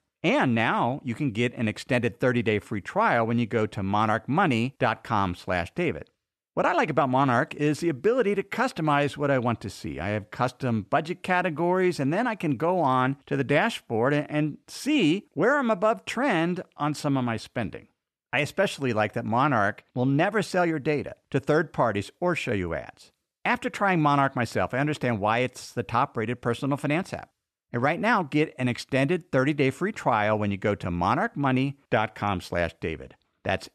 And now you can get an extended 30-day free trial when you go to monarchmoney.com/david. What I like about Monarch is the ability to customize what I want to see. I have custom budget categories and then I can go on to the dashboard and see where I'm above trend on some of my spending. I especially like that Monarch will never sell your data to third parties or show you ads. After trying Monarch myself, I understand why it's the top-rated personal finance app and right now get an extended 30-day free trial when you go to monarchmoney.com slash david that's